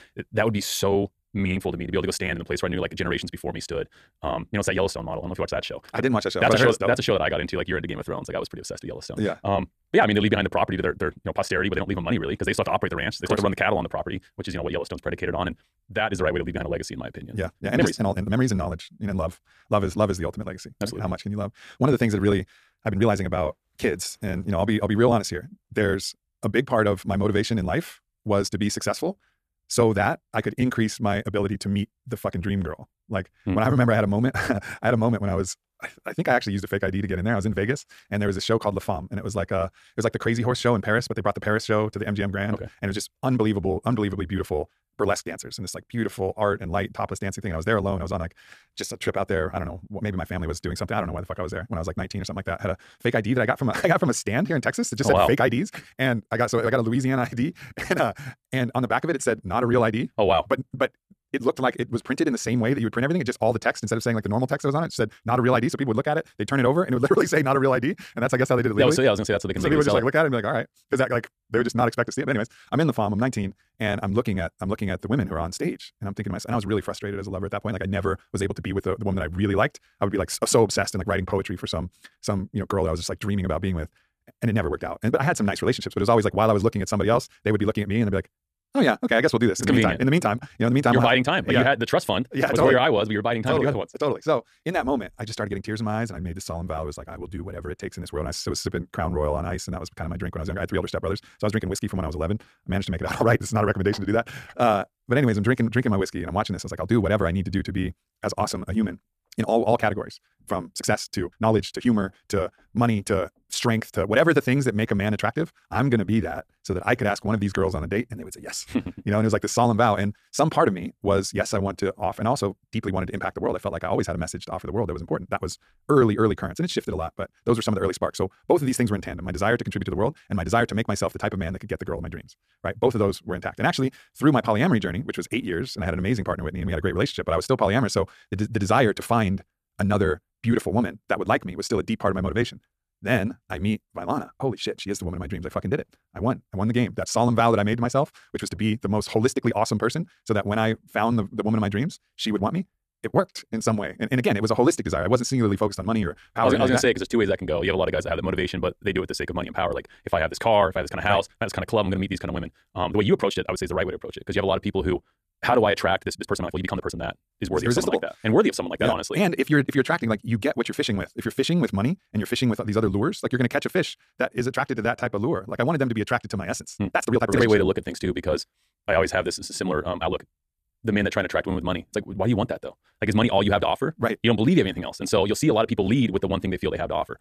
that would be so meaningful to me to be able to go stand in the place where i knew like generations before me stood um, you know it's that yellowstone model i don't know if you watched that show i didn't watch that show that's but a I heard show that, that's a show that i got into like you're into game of thrones like i was pretty obsessed with yellowstone yeah um, but yeah, I mean, they leave behind the property to their their you know posterity, but they don't leave them money really because they still have to operate the ranch, they still course. have to run the cattle on the property, which is you know what Yellowstone's predicated on, and that is the right way to leave behind a legacy, in my opinion. Yeah, yeah, and memories just, and all, and the memories and knowledge, you know, and love, love is love is the ultimate legacy. Right? Absolutely, how much can you love? One of the things that really I've been realizing about kids, and you know, I'll be I'll be real honest here. There's A big part of my motivation in life was to be successful so that I could increase my ability to meet the fucking dream girl. Like Mm. when I remember, I had a moment, I had a moment when I was, I I think I actually used a fake ID to get in there. I was in Vegas and there was this show called La Femme and it was like, uh, it was like the crazy horse show in Paris, but they brought the Paris show to the MGM Grand. Okay. And it was just, unbelievable unbelievably beautiful burlesque dancers and this like beautiful art and light and topless dancing thing and i was there alone i was on like just a trip out there i don't know what maybe my family was doing something i don't know why the fuck i was there when i was like 19 or something like that had a fake id that i got from a i got from a stand here in texas that just said oh, wow. fake ids and i got so i got a louisiana id and uh and on the back of it, it said "not a real ID." Oh wow! But but it looked like it was printed in the same way that you would print everything. It just all the text instead of saying like the normal text that was on it. it said "not a real ID," so people would look at it. They'd turn it over, and it would literally say "not a real ID." And that's, I guess, how they did it legally. Yeah, I was, so, yeah, I was gonna say that, so they can. So people just sell like it. look at it and be like, "All right," because that like they would just not expect to see it. But anyways, I'm in the farm. I'm 19 and i'm looking at i'm looking at the women who are on stage and i'm thinking to myself and i was really frustrated as a lover at that point like i never was able to be with the the woman that i really liked i would be like so, so obsessed and like writing poetry for some some you know girl that i was just like dreaming about being with and it never worked out and but i had some nice relationships but it was always like while i was looking at somebody else they would be looking at me and i'd be like Oh, yeah. Okay. I guess we'll do this. It's in convenient. The in the meantime, you know, in the meantime. You're we'll biding have... time. Like yeah. you had the trust fund yeah, was totally. where your eye was, but you're biding time totally. with the other ones. Totally. So in that moment, I just started getting tears in my eyes and I made this solemn vow. It was like, I will do whatever it takes in this world. And I was sipping Crown Royal on ice. And that was kind of my drink when I was younger. I had three older stepbrothers. So I was drinking whiskey from when I was 11. I managed to make it out all right. This is not a recommendation to do that. Uh but anyways, I'm drinking drinking my whiskey and I'm watching this. I was like, I'll do whatever I need to do to be as awesome a human in all, all categories from success to knowledge to humor to money to strength to whatever the things that make a man attractive, I'm gonna be that so that I could ask one of these girls on a date and they would say yes. you know, and it was like this solemn vow. And some part of me, was yes, I want to offer, and also deeply wanted to impact the world. I felt like I always had a message to offer the world that was important. That was early, early currents, and it shifted a lot. But those were some of the early sparks. So both of these things were in tandem: my desire to contribute to the world and my desire to make myself the type of man that could get the girl of my dreams. Right, both of those were intact. And actually, through my polyamory journey, which was eight years, and I had an amazing partner, Whitney, and we had a great relationship. But I was still polyamorous, so. The, de- the desire to find another beautiful woman that would like me was still a deep part of my motivation. Then I meet Vilana. Holy shit, she is the woman of my dreams. I fucking did it. I won. I won the game. That solemn vow that I made to myself, which was to be the most holistically awesome person, so that when I found the, the woman of my dreams, she would want me. It worked in some way, and, and again, it was a holistic desire. I wasn't singularly focused on money or power. I was going to say because there's two ways that can go. You have a lot of guys that have that motivation, but they do it with the sake of money and power. Like if I have this car, if I have this kind of house, that right. this kind of club, I'm going to meet these kind of women. Um, The way you approached it, I would say, is the right way to approach it because you have a lot of people who. How do I attract this this person in my life? Well, you become the person that. Is worthy of someone like that, and worthy of someone like that, yeah. honestly. And if you're if you're attracting like you get what you're fishing with. If you're fishing with money and you're fishing with these other lures, like you're going to catch a fish that is attracted to that type of lure. Like I wanted them to be attracted to my essence. Mm. That's the real type of. It's relationship. It's a great way to look at things too, because I always have this, this similar um, outlook. The men that try and attract women with money, it's like, why do you want that though? Like, is money all you have to offer? Right. You don't believe you have anything else. And so you'll see a lot of people lead with the one thing they feel they have to offer.